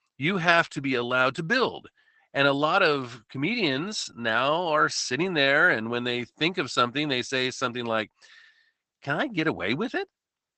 You have to be allowed to build. And a lot of comedians now are sitting there, and when they think of something, they say something like, Can I get away with it?